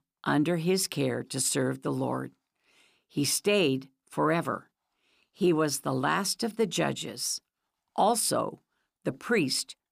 under his care to serve the Lord. He stayed forever. He was the last of the judges, also the priest